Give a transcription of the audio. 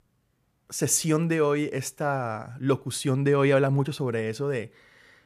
sesión de hoy, esta locución de hoy habla mucho sobre eso, de